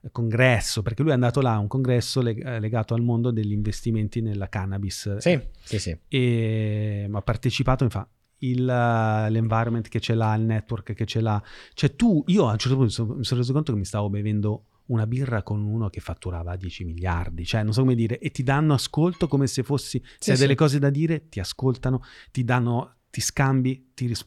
congresso perché lui è andato là a un congresso leg- legato al mondo degli investimenti nella cannabis sì, eh, si sì, sì. e mi ha partecipato infatti il, l'environment che ce l'ha il network che ce l'ha cioè tu io a un certo punto mi sono, mi sono reso conto che mi stavo bevendo una birra con uno che fatturava 10 miliardi, cioè non so come dire, e ti danno ascolto come se fossi sì, Se hai sì. delle cose da dire, ti ascoltano, ti danno, ti scambi, ti